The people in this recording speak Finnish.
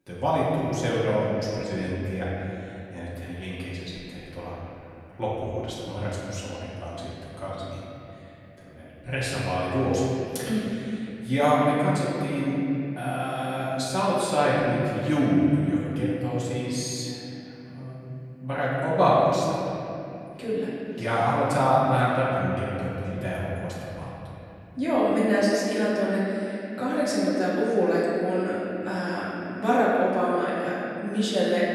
valittu uusi, seuraava uusi presidentti ja, ja nyt jenkeissä sitten tuolla loppuvuodesta marraskuussa valitaan sitten kanssa niin tämmöinen pressavaalivuosi. Mm. Ja me katsottiin Southside South Side with You, joka kertoo siis uh, Barack Obamasta. Kyllä. Ja haluatko saa vähän tarkemmin kertoa, että mitä elokuvassa tapahtuu? Joo, mennään siis ihan tuonne 80-luvulle, kun uh, Barack Obama ja Michelle